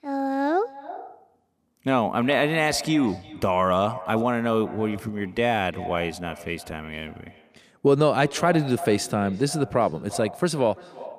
No, I'm not, I didn't ask you, Dara. I want to know well, from your dad why he's not FaceTiming anybody. Well, no, I try to do the facetime. This is the problem. It's like first of all,